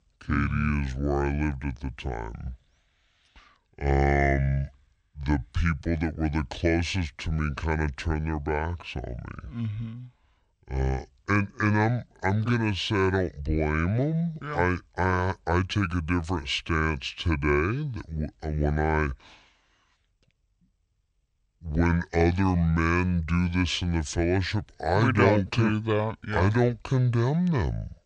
Katie mm-hmm. is where I lived at the time um, the people that were the closest to me kind of turned their backs on me mm-hmm. uh, and and i'm I'm gonna say I don't blame them yeah. I, I I take a different stance today that when I when other men do this in the fellowship, I we don't, don't do con- that, yeah. I don't condemn them.